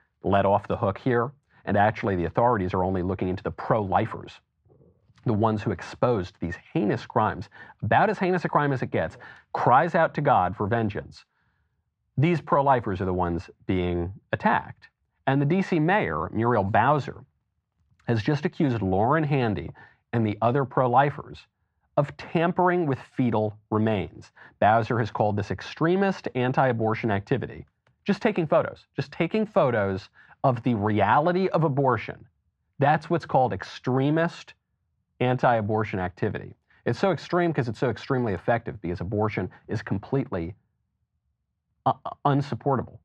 let off the hook here. And actually, the authorities are only looking into the pro lifers. The ones who exposed these heinous crimes, about as heinous a crime as it gets, cries out to God for vengeance. These pro lifers are the ones being attacked. And the D.C. mayor, Muriel Bowser, has just accused Lauren Handy and the other pro lifers of tampering with fetal remains. Bowser has called this extremist anti abortion activity just taking photos, just taking photos of the reality of abortion. That's what's called extremist. Anti abortion activity. It's so extreme because it's so extremely effective because abortion is completely uh, unsupportable